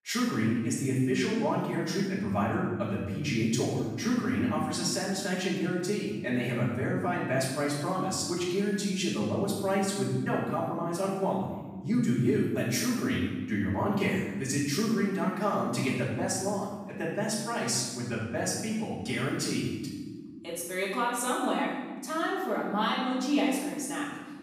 True green is the official lawn care treatment provider of the PGA Tour. True green offers a satisfaction guarantee, and they have a verified best price promise, which guarantees you the lowest price with no compromise on quality. You do you. Let TrueGreen do your lawn care. Visit truegreen.com to get the best lawn at the best price with the best people guaranteed. It's three o'clock somewhere. Time for a My Mochi Ice Cream snack.